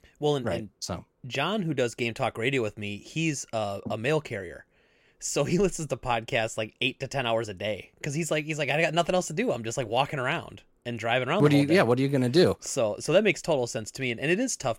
Well, and, right. and so John, who does game talk radio with me, he's a, a mail carrier, so he listens to podcasts like eight to ten hours a day because he's like he's like I got nothing else to do. I'm just like walking around and driving around. What do you? Day. Yeah, what are you gonna do? So so that makes total sense to me, and, and it is